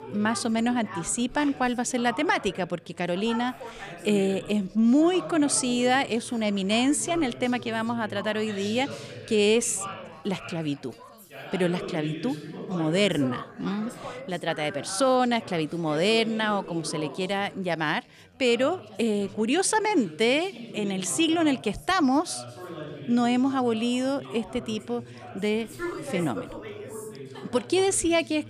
más o menos anticipan cuál va a ser la temática, porque Carolina eh, es muy conocida, es una eminencia en el tema que vamos a tratar hoy día, que es la esclavitud. Pero la esclavitud... Moderna, ¿m? la trata de personas, esclavitud moderna o como se le quiera llamar, pero eh, curiosamente en el siglo en el que estamos no hemos abolido este tipo de fenómeno. ¿Por qué decía que es